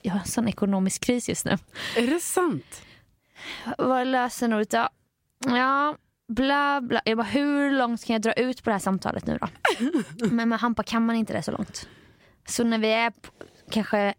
har en sån ekonomisk kris just nu. Är det sant? Vad är lösenordet ja. ja, bla bla. Jag bara, hur långt kan jag dra ut på det här samtalet nu då? Men med hampa kan man inte det så långt. Så när vi är på, kanske